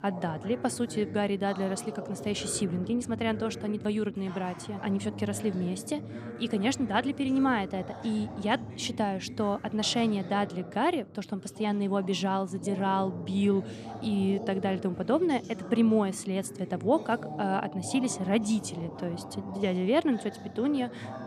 от Дадли? По сути, Гарри и Дадли росли как настоящие сиблинги, несмотря на то, что они двоюродные братья, они все-таки росли вместе. И, конечно, Дадли перенимает это. И я считаю, что отношение Дадли к Гарри, то, что он постоянно его обижал, задирал, бил и так далее и тому подобное, это прямое следствие того, как э, относились родители, то есть дядя Вернон, тетя Петунья,